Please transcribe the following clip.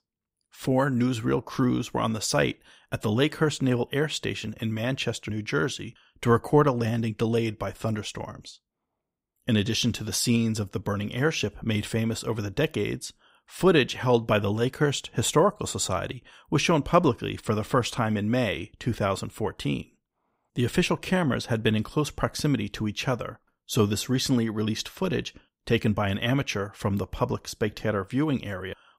Four newsreel crews were on the site at the Lakehurst Naval Air Station in Manchester, New Jersey, to record a landing delayed by thunderstorms. In addition to the scenes of the burning airship made famous over the decades, footage held by the Lakehurst Historical Society was shown publicly for the first time in May 2014. The official cameras had been in close proximity to each other, so this recently released footage, taken by an amateur from the public spectator viewing area,